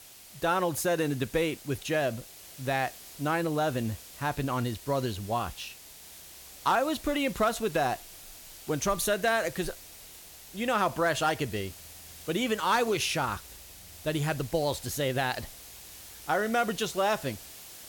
Donald said in a debate with Jeb that 9 11 happened on his brother's watch. I was pretty impressed with that when Trump said that because you know how brash I could be. But even I was shocked that he had the balls to say that. I remember just laughing.